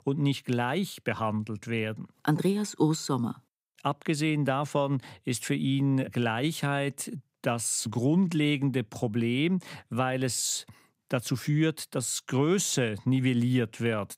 und nicht gleich behandelt werden. Andreas Urs Sommer. Abgesehen davon ist für ihn Gleichheit das grundlegende Problem, weil es dazu führt, dass Größe nivelliert wird,